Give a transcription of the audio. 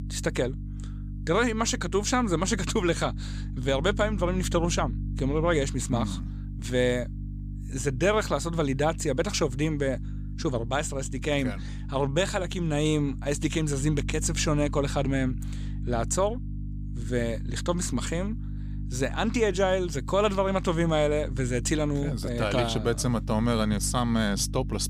תסתכל. תראה מה שכתוב שם זה מה שכתוב לך והרבה פעמים דברים נפתרו שם כי אומרים רגע יש מסמך. Mm-hmm. ו... זה דרך לעשות ולידציה בטח שעובדים ב-14 שוב, sdk כן. הרבה חלקים נעים הsdk זזים בקצב שונה כל אחד מהם לעצור ולכתוב מסמכים. זה אנטי אג'ייל זה כל הדברים הטובים האלה וזה הציל לנו את okay, ה... Uh, זה uh, תהליך אתה... שבעצם אתה אומר אני שם סטופ uh, mm-hmm.